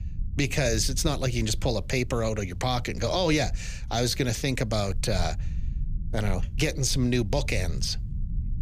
because it's not like you can just pull a paper out of your pocket and go, "Oh yeah, I was going to think about, you uh, know, getting some new bookends."